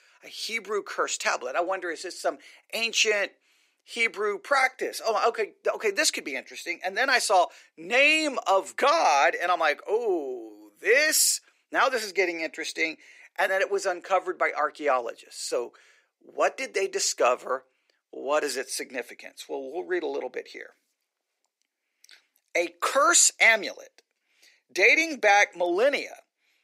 a Hebrew curse tablet. I wonder, is this some ancient Hebrew practice? Oh, okay, okay, this could be interesting. And then I saw name of God, and I'm like, oh, this, now this is getting interesting. And then it was uncovered by archaeologists. So what did they discover? What is its significance? Well, we'll read a little bit here. A curse amulet dating back millennia